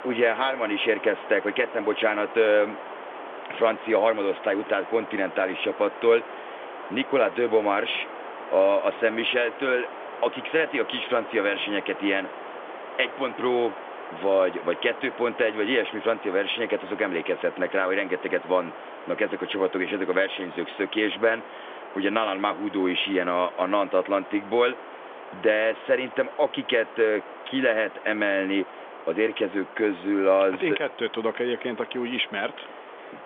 ugye hárman is érkeztek, vagy ketten bocsánat, francia harmadosztály után kontinentális csapattól, Nicolas Döbomars a, a szemmiseltől, akik szereti a kis francia versenyeket, ilyen egy vagy, vagy 2.1, vagy ilyesmi francia versenyeket, azok emlékezhetnek rá, hogy rengeteget vannak ezek a csapatok és ezek a versenyzők szökésben. Ugye Nalan Mahudo is ilyen a, a Nant Atlantikból, de szerintem akiket ki lehet emelni az érkezők közül az... Hát én kettőt tudok egyébként, aki úgy ismert.